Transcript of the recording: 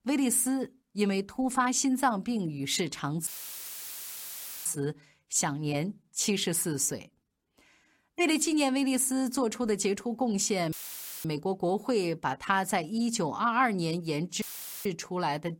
，威利斯因为突发心脏病与世长辞，享年七十四岁。为了纪念威利斯做出的杰出贡献，美国国会把他在一九二二年研制出来的